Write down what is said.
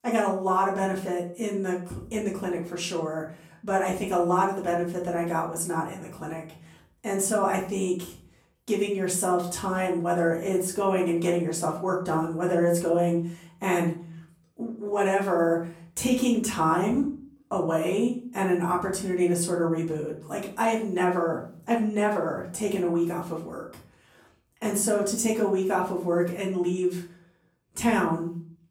I got a lot of benefit in the, in the clinic for sure, but I think a lot of the benefit that I got was not in the clinic. And so I think giving yourself time, whether it's going and getting yourself worked on, whether it's going and whatever, taking time away and an opportunity to sort of reboot like i have never i've never taken a week off of work and so to take a week off of work and leave town